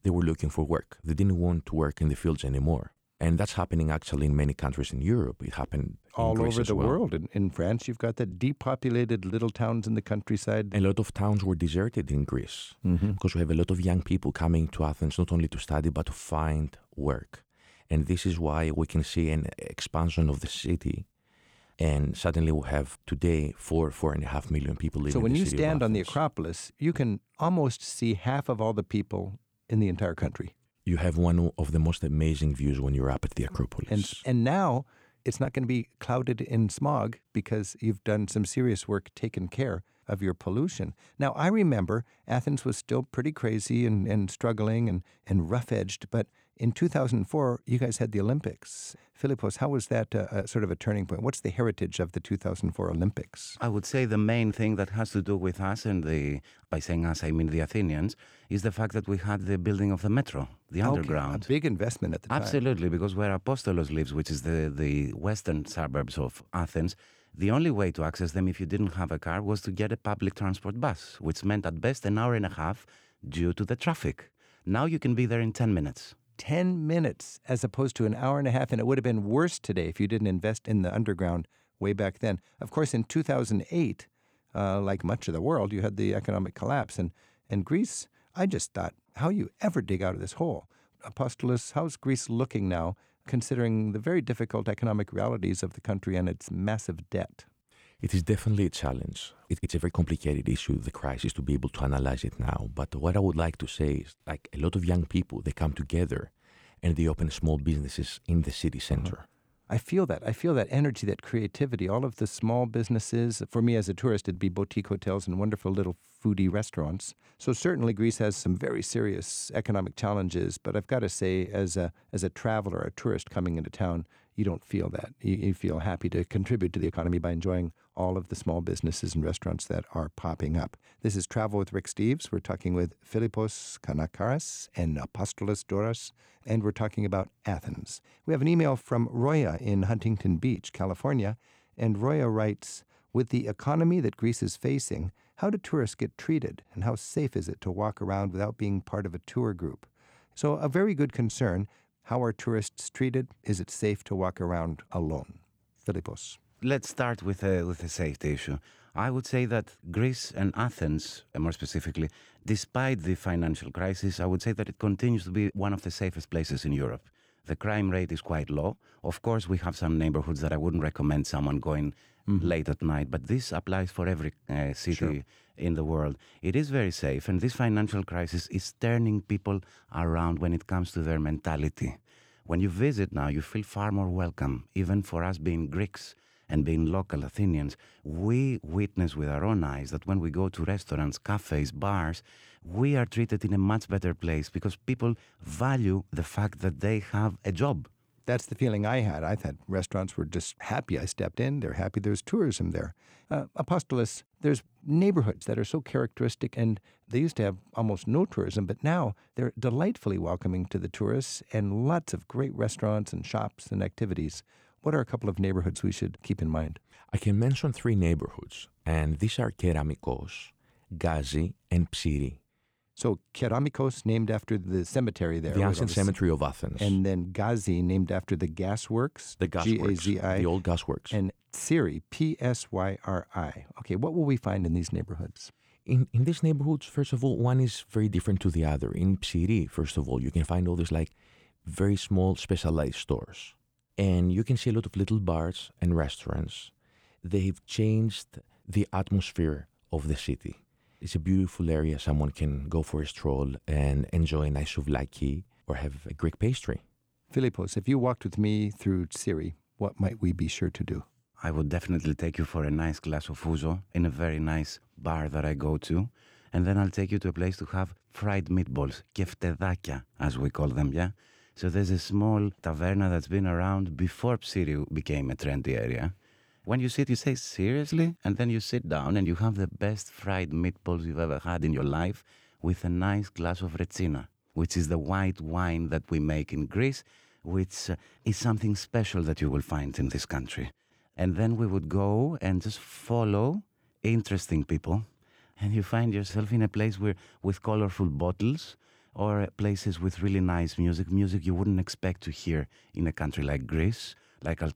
They were looking for work. They didn't want to work in the fields anymore, and that's happening actually in many countries in Europe. It happened in all Greece over as the well. world. In, in France, you've got that depopulated little towns in the countryside. A lot of towns were deserted in Greece mm-hmm. because we have a lot of young people coming to Athens, not only to study but to find work. And this is why we can see an expansion of the city, and suddenly we have today four, four and a half million people living so in the city. So, when you stand on the Acropolis, you can almost see half of all the people in the entire country. You have one of the most amazing views when you're up at the Acropolis. And and now, it's not going to be clouded in smog because you've done some serious work taking care of your pollution. Now, I remember Athens was still pretty crazy and, and struggling and and rough edged, but. In 2004, you guys had the Olympics. Philippos, how was that uh, uh, sort of a turning point? What's the heritage of the 2004 Olympics? I would say the main thing that has to do with us and the, by saying us, I mean the Athenians, is the fact that we had the building of the metro, the okay. underground. A big investment at the Absolutely, time. Absolutely, because where Apostolos lives, which is the, the western suburbs of Athens, the only way to access them, if you didn't have a car, was to get a public transport bus, which meant at best an hour and a half due to the traffic. Now you can be there in 10 minutes. 10 minutes as opposed to an hour and a half. And it would have been worse today if you didn't invest in the underground way back then. Of course, in 2008, uh, like much of the world, you had the economic collapse. And, and Greece, I just thought, how you ever dig out of this hole? Apostolos, how's Greece looking now, considering the very difficult economic realities of the country and its massive debt? It is definitely a challenge. It's a very complicated issue, the crisis to be able to analyze it now. But what I would like to say is like a lot of young people they come together and they open small businesses in the city centre. I feel that. I feel that energy, that creativity, all of the small businesses. For me as a tourist, it'd be boutique hotels and wonderful little foodie restaurants. So certainly Greece has some very serious economic challenges, but I've got to say as a, as a traveler, a tourist coming into town, you don't feel that. You feel happy to contribute to the economy by enjoying all of the small businesses and restaurants that are popping up. This is Travel with Rick Steves. We're talking with Philippos Kanakaras and Apostolos Doras, and we're talking about Athens. We have an email from Roya in Huntington Beach, California. And Roya writes With the economy that Greece is facing, how do tourists get treated, and how safe is it to walk around without being part of a tour group? So, a very good concern. How are tourists treated? Is it safe to walk around alone? Philippos. Let's start with a, with a safety issue. I would say that Greece and Athens, more specifically, despite the financial crisis, I would say that it continues to be one of the safest places in Europe. The crime rate is quite low. Of course, we have some neighborhoods that I wouldn't recommend someone going mm. late at night, but this applies for every uh, city sure. in the world. It is very safe, and this financial crisis is turning people around when it comes to their mentality. When you visit now, you feel far more welcome, even for us being Greeks and being local athenians, we witness with our own eyes that when we go to restaurants, cafes, bars, we are treated in a much better place because people value the fact that they have a job. that's the feeling i had. i thought restaurants were just happy i stepped in. they're happy there's tourism there. Uh, apostolos, there's neighborhoods that are so characteristic and they used to have almost no tourism, but now they're delightfully welcoming to the tourists and lots of great restaurants and shops and activities. What are a couple of neighborhoods we should keep in mind? I can mention three neighborhoods, and these are Keramikos, Gazi, and Psiri. So Keramikos, named after the cemetery there, the ancient cemetery see? of Athens, and then Gazi, named after the gasworks, the G A Z I, the old gasworks, and Psiri, P S Y R I. Okay, what will we find in these neighborhoods? In in these neighborhoods, first of all, one is very different to the other. In Psiri, first of all, you can find all these like very small specialized stores. And you can see a lot of little bars and restaurants. They've changed the atmosphere of the city. It's a beautiful area. Someone can go for a stroll and enjoy a nice souvlaki or have a Greek pastry. Philippos, if you walked with me through Siri, what might we be sure to do? I would definitely take you for a nice glass of ouzo in a very nice bar that I go to. And then I'll take you to a place to have fried meatballs, keftedakia, as we call them, yeah? So, there's a small taverna that's been around before psiri became a trendy area. When you sit, you say, seriously? And then you sit down and you have the best fried meatballs you've ever had in your life with a nice glass of retina, which is the white wine that we make in Greece, which is something special that you will find in this country. And then we would go and just follow interesting people. And you find yourself in a place where, with colorful bottles or places with really nice music music you wouldn't expect to hear in a country like Greece like